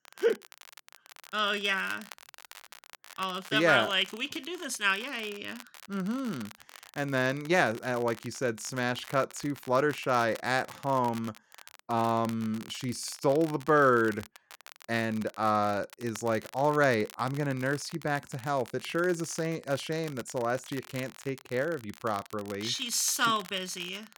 oh yeah, all of them yeah. are like, we can do this now. Yeah, yeah, Mm-hmm. And then yeah, like you said, smash cut to Fluttershy at home. Um, she stole the bird and uh is like, all right, I'm gonna nurse you back to health. It sure is a sa- a shame that Celestia can't take care of you properly. She's so she- busy.